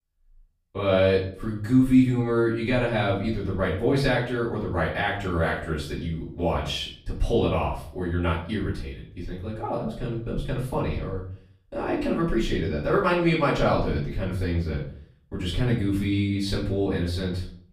But for goofy humor, you gotta have either the right voice actor or the right actor or actress that you watch to pull it off where you're not irritated. You think like, oh, that was kind of that was kind of funny, or I kind of appreciated that. That reminded me of my childhood, the kind of things that were just kind of goofy, simple, innocent.